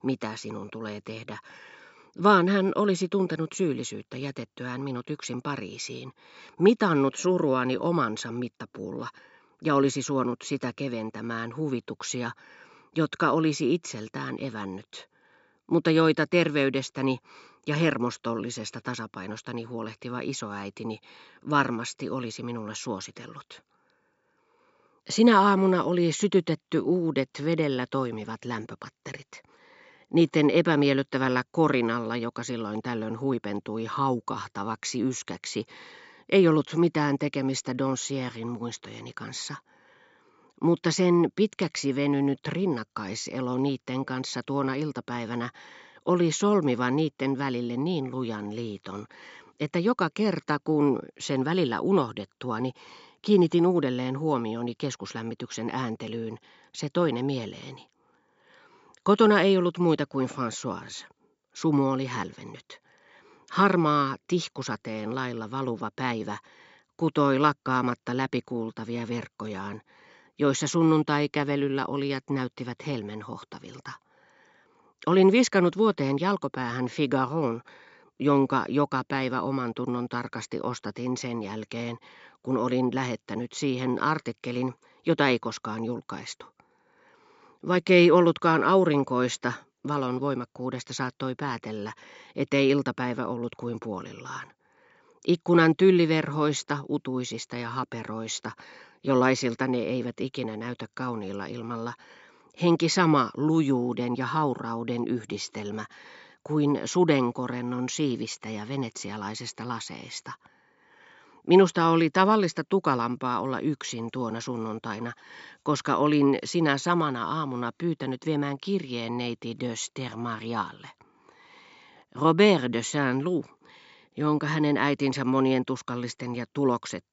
mitä sinun tulee tehdä. Vaan hän olisi tuntenut syyllisyyttä jätettyään minut yksin Pariisiin, mitannut suruani omansa mittapuulla ja olisi suonut sitä keventämään huvituksia, jotka olisi itseltään evännyt, mutta joita terveydestäni ja hermostollisesta tasapainostani huolehtiva isoäitini varmasti olisi minulle suositellut. Sinä aamuna oli sytytetty uudet vedellä toimivat lämpöpatterit. Niiden epämiellyttävällä korinalla, joka silloin tällöin huipentui haukahtavaksi yskäksi, ei ollut mitään tekemistä Doncierin muistojeni kanssa. Mutta sen pitkäksi venynyt rinnakkaiselo niiden kanssa tuona iltapäivänä oli solmiva niiden välille niin lujan liiton, että joka kerta kun sen välillä unohdettuani kiinnitin uudelleen huomioni keskuslämmityksen ääntelyyn se toinen mieleeni. Kotona ei ollut muita kuin François. Sumu oli hälvennyt. Harmaa, tihkusateen lailla valuva päivä kutoi lakkaamatta läpikuultavia verkkojaan, joissa sunnuntai-kävelyllä olijat näyttivät helmenhohtavilta. Olin viskanut vuoteen jalkopäähän Figaron, jonka joka päivä oman tunnon tarkasti ostatin sen jälkeen, kun olin lähettänyt siihen artikkelin, jota ei koskaan julkaistu. Vaikkei ollutkaan aurinkoista, valon voimakkuudesta saattoi päätellä, ettei iltapäivä ollut kuin puolillaan. Ikkunan tylliverhoista, utuisista ja haperoista, jollaisilta ne eivät ikinä näytä kauniilla ilmalla, henki sama lujuuden ja haurauden yhdistelmä kuin sudenkorennon siivistä ja venetsialaisesta laseista minusta oli tavallista tukalampaa olla yksin tuona sunnuntaina koska olin sinä samana aamuna pyytänyt viemään kirjeen neiti de Mariaalle robert de saint-lou jonka hänen äitinsä monien tuskallisten ja